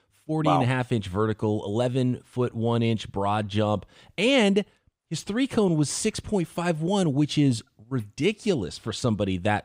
Forty wow. and a half inch vertical, eleven foot one inch broad jump, and his three cone was six point five one, which is ridiculous for somebody that